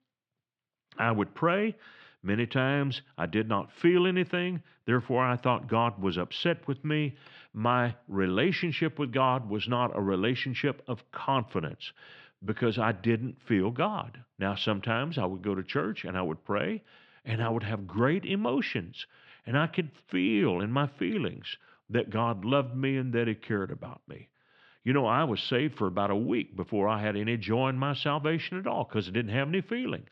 I would pray. Many times I did not feel anything. Therefore, I thought God was upset with me. My relationship with God was not a relationship of confidence because I didn't feel God. Now, sometimes I would go to church and I would pray and I would have great emotions and I could feel in my feelings that God loved me and that He cared about me. You know, I was saved for about a week before I had any joy in my salvation at all because I didn't have any feeling.